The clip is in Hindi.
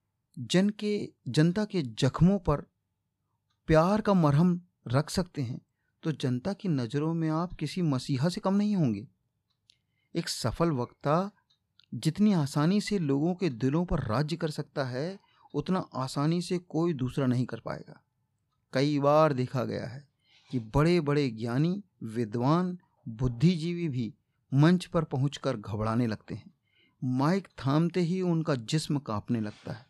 जन के जनता के जख्मों पर प्यार का मरहम रख सकते हैं तो जनता की नज़रों में आप किसी मसीहा से कम नहीं होंगे एक सफल वक्ता जितनी आसानी से लोगों के दिलों पर राज्य कर सकता है उतना आसानी से कोई दूसरा नहीं कर पाएगा कई बार देखा गया है कि बड़े बड़े ज्ञानी विद्वान बुद्धिजीवी भी मंच पर पहुँच घबड़ाने लगते हैं माइक थामते ही उनका जिस्म कांपने लगता है